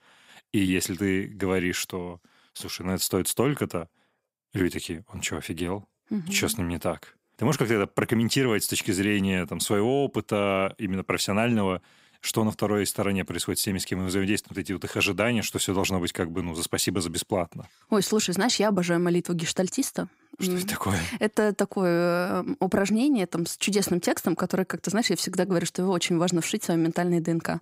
И если ты говоришь, что, слушай, ну это стоит столько-то... Люди такие, он что, офигел? Mm-hmm. Че с ним не так? Ты можешь как-то это прокомментировать с точки зрения там, своего опыта, именно профессионального, что на второй стороне происходит с теми, с кем мы взаимодействуем, вот эти вот их ожидания, что все должно быть как бы, ну, за спасибо, за бесплатно? Ой, слушай, знаешь, я обожаю молитву гештальтиста. Что mm. Это такое, это такое э, упражнение там, с чудесным текстом, который, как-то знаешь, я всегда говорю, что его очень важно вшить в свой ментальный ДНК.